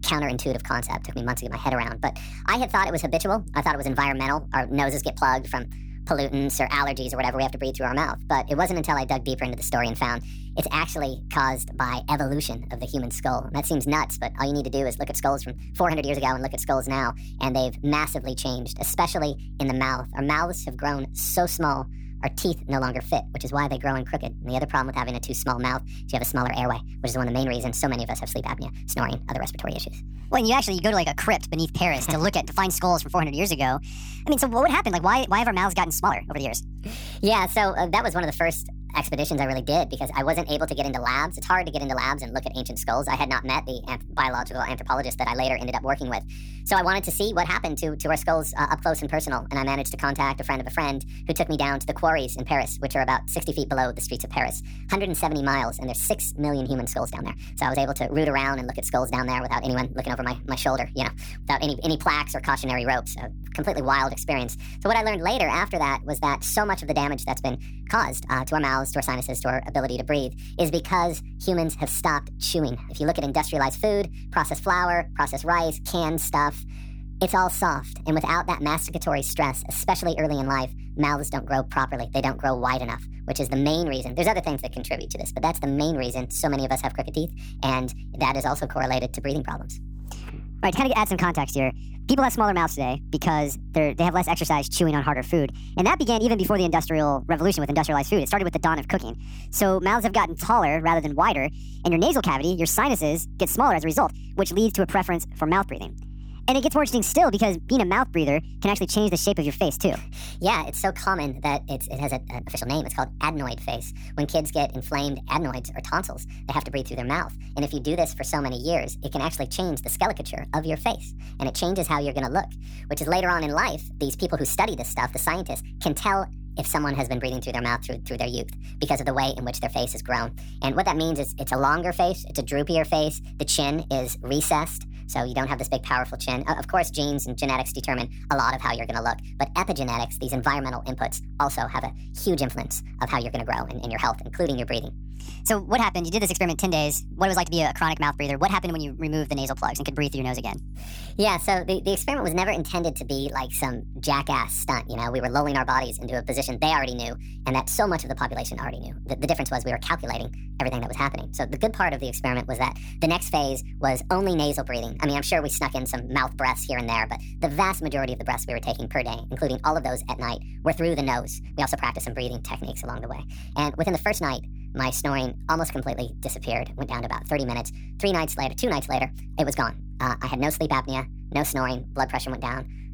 counterintuitive concept. It took me months to get my head around. But I had thought it was habitual. I thought it was environmental. Our noses get plugged from. Pollutants or allergies, or whatever we have to breathe through our mouth. But it wasn't until I dug deeper into the story and found it's actually caused by evolution of the human skull. And that seems nuts, but all you need to do is look at skulls from 400 years ago and look at skulls now, and they've massively changed, especially in the mouth. Our mouths have grown so small our teeth no longer fit, which is why they grow in crooked. And the other problem with having a too small mouth is you have a smaller airway, which is one of the main reasons so many of us have sleep apnea, snoring, other respiratory issues. Well, and you actually, you go to like a crypt beneath Paris to look at, to find skulls from 400 years ago. I mean, so what would happen? Like, why, why have our mouths gotten smaller over the years? Yeah, so uh, that was one of the first... Expeditions, I really did because I wasn't able to get into labs. It's hard to get into labs and look at ancient skulls. I had not met the anthrop- biological anthropologist that I later ended up working with. So I wanted to see what happened to, to our skulls uh, up close and personal. And I managed to contact a friend of a friend who took me down to the quarries in Paris, which are about 60 feet below the streets of Paris, 170 miles, and there's six million human skulls down there. So I was able to root around and look at skulls down there without anyone looking over my my shoulder, you know, without any any plaques or cautionary ropes. A completely wild experience. So what I learned later after that was that so much of the damage that's been caused uh, to our mouths, to our sinuses, to our ability to breathe is because humans have stopped chewing. If you look at industrialized food, processed flour, processed rice, canned stuff. It's all soft. And without that masticatory stress, especially early in life, mouths don't grow properly. They don't grow wide enough, which is the main reason. There's other things that contribute to this. but that's the main reason so many of us have crooked teeth, and that is also correlated to breathing problems. All right, to kind of add some context here, people have smaller mouths today because they're they have less exercise chewing on harder food. And that began even before the industrial revolution with industrialized food. It started with the dawn of cooking. So mouths have gotten taller rather than wider and your nasal cavity, your sinuses get smaller as a result, which leads to a preference for mouth breathing. And it gets more interesting still because being a mouth breather can actually change the shape of your face too. Yeah, it's so common that it's it has an official name. It's called adenoid face. When kids get inflamed adenoids or tonsils, they have to breathe through their mouth. And if you do this for so many years, it can actually change the skelicature of your face and it changes how you're gonna look, which is later on in life, these people who study this stuff, the scientists, can tell if someone has been breathing through their mouth through, through their youth because of the way in which their face has grown and what that means is it's a longer face it's a droopier face the chin is recessed so you don't have this big powerful chin of course genes and genetics determine a lot of how you're going to look but epigenetics these environmental inputs also have a huge influence of how you're going to grow and in, in your health including your breathing so what happened you did this experiment 10 days what it was like to be a chronic mouth breather what happened when you removed the nasal plugs and could breathe through your nose again yeah so the, the experiment was never intended to be like some jackass stunt you know we were lolling our bodies into a position they already knew and that so much of the population already knew the, the difference was we were calculating everything that was happening so the good part of the experiment was that the next phase was only nasal breathing. I mean, I'm sure we snuck in some mouth breaths here and there, but the vast majority of the breaths we were taking per day, including all of those at night, were through the nose. We also practiced some breathing techniques along the way. And within the first night, my snoring almost completely disappeared, it went down to about 30 minutes. Three nights later, two nights later, it was gone. Uh, I had no sleep apnea, no snoring, blood pressure went down.